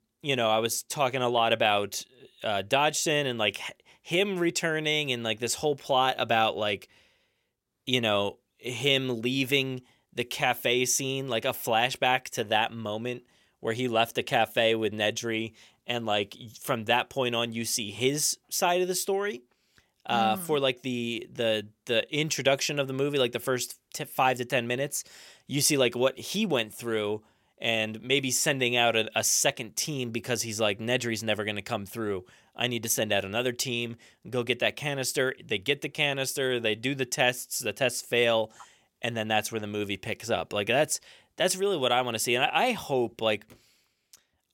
you know, I was talking a lot about uh, Dodgson and, like, him returning and, like, this whole plot about, like, you know, him leaving the cafe scene, like a flashback to that moment where he left the cafe with Nedry and like from that point on, you see his side of the story. Uh, mm. For like the the the introduction of the movie, like the first t- five to ten minutes, you see like what he went through, and maybe sending out a, a second team because he's like Nedry's never going to come through. I need to send out another team. Go get that canister. They get the canister. They do the tests. The tests fail, and then that's where the movie picks up. Like that's that's really what I want to see, and I, I hope like.